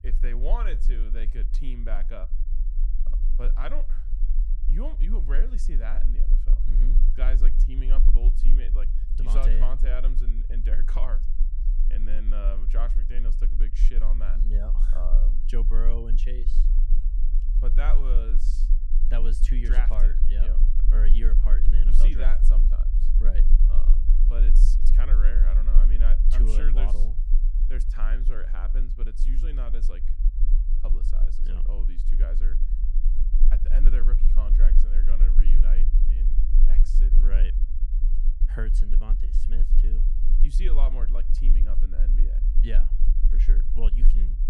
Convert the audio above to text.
if they wanted to, they could team back up. Uh, but I don't. You you rarely see that in the NFL. Mm-hmm. Guys like teaming up with old teammates, like Devante. you saw Devontae Adams and, and Derek Carr, and then uh, Josh McDaniels took a big shit on that. Yeah, um, Joe Burrow and Chase. But that was that was two years drafted. apart, yeah. yeah, or a year apart in the you NFL. You see draft. that sometimes, right? Um, but it's it's kind of rare. I don't know. I mean, I, I'm Tua sure there's Waddle. there's times where it happens, but it's usually not as like publicized. as yeah. like, oh, these two guys are. At the end of their rookie contracts, and they're going to reunite in X City, right? Hurts and Devontae Smith too. You see a lot more like teaming up in the NBA, yeah, for sure. Well, you can